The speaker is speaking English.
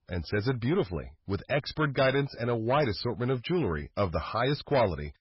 and says it beautifully. With expert guidance and a wide assortment of jewelry of the highest quality